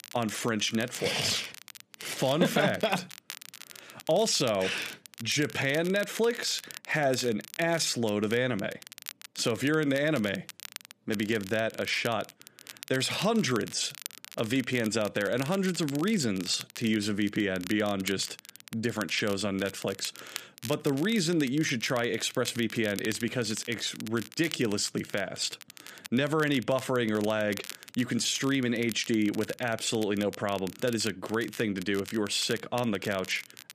on French Netflix. Fun fact. Also, Japan Netflix has an assload of anime. So if you're into anime, maybe give that a shot. There's hundreds of VPNs out there and hundreds of reasons to use a VPN beyond just different shows on Netflix. But the reason that you should try ExpressVPN is because it's ex- ridiculously fast. Never any buffering or lag. You can stream in HD with absolutely no problem. That is a great thing to do if you're sick on the couch.